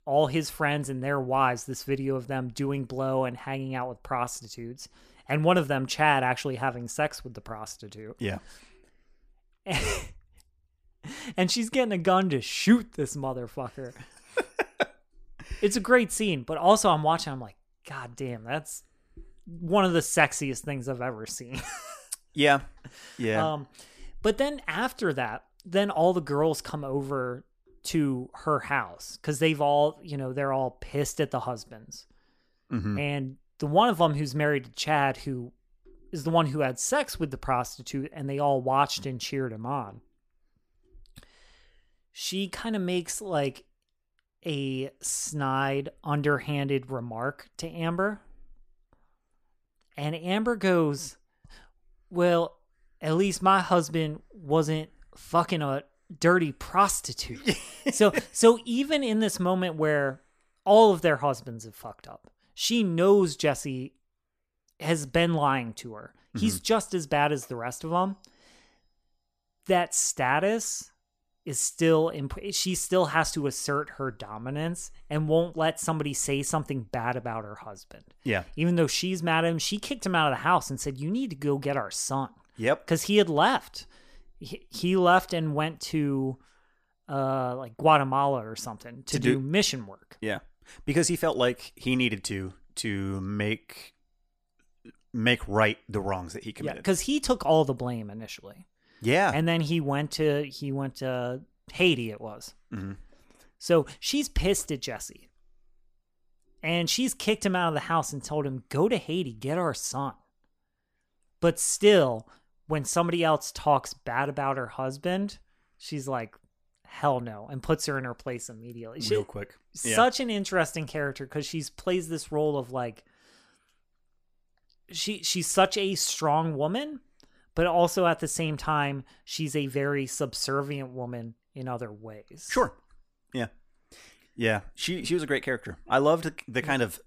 all his friends and their wives this video of them doing blow and hanging out with prostitutes and one of them Chad actually having sex with the prostitute. Yeah. and she's getting a gun to shoot this motherfucker. It's a great scene, but also I'm watching, I'm like, God damn, that's one of the sexiest things I've ever seen. yeah. Yeah. Um, but then after that, then all the girls come over to her house because they've all, you know, they're all pissed at the husbands. Mm-hmm. And the one of them who's married to Chad, who is the one who had sex with the prostitute, and they all watched and cheered him on. She kind of makes like, a snide underhanded remark to Amber and Amber goes well at least my husband wasn't fucking a dirty prostitute so so even in this moment where all of their husbands have fucked up she knows Jesse has been lying to her he's mm-hmm. just as bad as the rest of them that status is still in. Imp- she still has to assert her dominance and won't let somebody say something bad about her husband. Yeah. Even though she's mad at him, she kicked him out of the house and said, "You need to go get our son." Yep. Because he had left. He left and went to, uh, like Guatemala or something to, to do, do mission work. Yeah. Because he felt like he needed to to make make right the wrongs that he committed. Because yeah, he took all the blame initially. Yeah. And then he went to he went to Haiti, it was. Mm-hmm. So she's pissed at Jesse. And she's kicked him out of the house and told him, go to Haiti, get our son. But still, when somebody else talks bad about her husband, she's like, Hell no. And puts her in her place immediately. She, Real quick. Yeah. Such an interesting character because she's plays this role of like she she's such a strong woman. But also at the same time, she's a very subservient woman in other ways. Sure, yeah, yeah. She she was a great character. I loved the kind of